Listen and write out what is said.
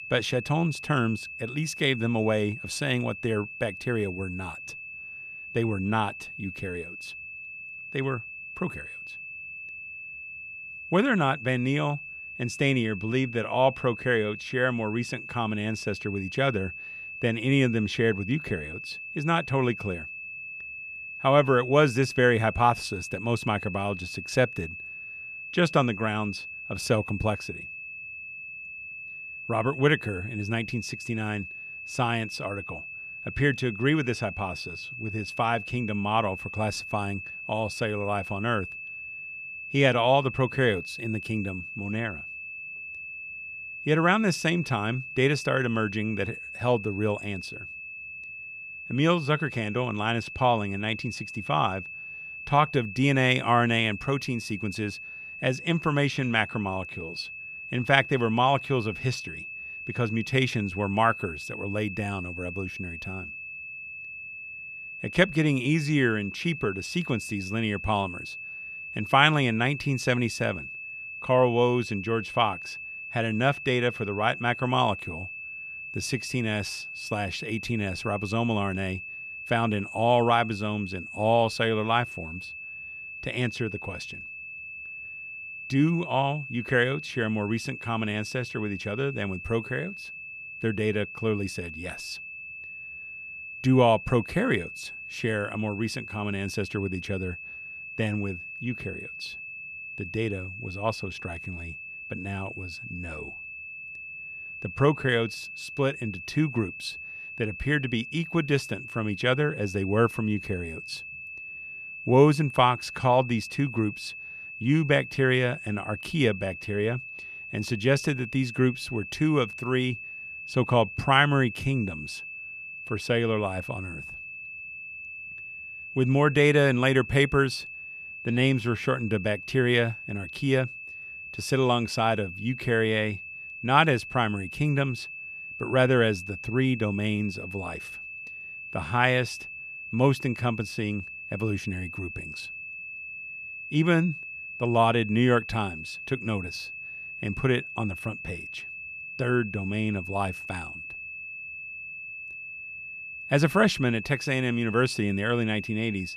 but chaton's terms at least gave them a way of saying what their bacteria were not they were not eukaryotes they were prokaryotes. whether or not van niel and stanier believed that all prokaryotes share a more recent common ancestor with each other than any of them shared with eukaryotes is not totally clear. However, it was this very hypothesis that most microbiologists accepted just on the grounds of cell complexity. Robert Whitaker, in his 1969 Science article, appeared to agree with this hypothesis with his five kingdom model for classifying all cellular life on Earth. He had all the prokaryotes in the kingdom Monera. Yet, around this same time, data started emerging that held the real answer. Emil Zuckerkandl and Linus Pauling in 1965 talked of DNA, RNA, and protein sequences as information macromolecules. In fact, they were molecules of history because mutations were markers that were laid down over evolutionary time. It kept getting easier and cheaper to sequence these linear polymers. And finally, in 1977, Carl Woese and George Fox had enough data for the right macromolecule. The 16S18S ribosomal RNA found in all ribosomes in all cellular life forms to answer the question Do all eukaryotes share a more recent common ancestor with each other than with prokaryotes? Their data clearly said yes. Do all prokaryotes share a more recent common ancestor with each other than with eukaryotes? The data was also strikingly, but now it was no. The prokaryotes split into two groups that appeared to be equidistant from each other as they were from eukaryotes. Woese and Fox called these two groups Eubacteria and Archaea bacteria, and suggested that these groups were two of three so-called primary kingdoms for cellular life on Earth. With more data and later papers, the names were shortened to Bacteria and Archaea to sit alongside of Eukarya. Not as primary kingdoms, but rather as the three domains of life, the highest, most encompassing evolutionary groupings. Even the lauded New York Times took notice and put it on the front page Third domain of life found. As a freshman at Texas A&M University in the early 1980s,